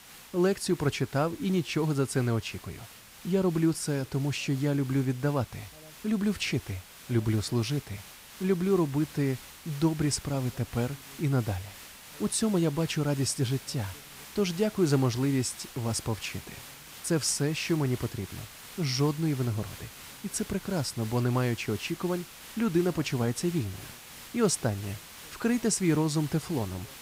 лекцію прочитав і нічого за це не очікую. Я роблю це, тому що я люблю віддавати, люблю вчити, люблю служити, люблю робити добрі справи тепер і надалі. У цьому я бачу радість життя. Тож дякую за можливість вас повчити. Це все, що мені потрібно, жодної винагороди. І це прекрасно, бо, не маючи очікувань, людина почувається вільною. І останнє. вкрийте свій розум тефлоном,